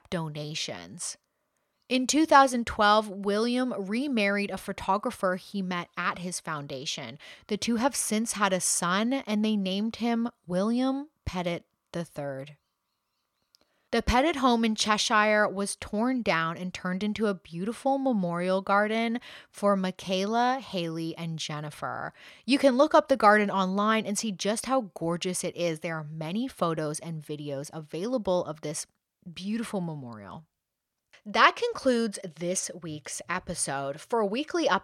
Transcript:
donations. In 2012, William remarried a photographer he met at his foundation. The two have since had a son, and they named him William Pettit III. The petted home in Cheshire was torn down and turned into a beautiful memorial garden for Michaela, Haley, and Jennifer. You can look up the garden online and see just how gorgeous it is. There are many photos and videos available of this beautiful memorial. That concludes this week's episode. For weekly